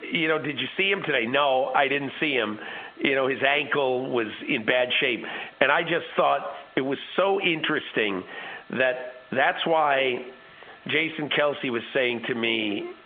I, you know, did you see him today? No, I didn't see him. You know, his ankle was in bad shape. And I just thought it was so interesting that that's why Jason Kelsey was saying to me,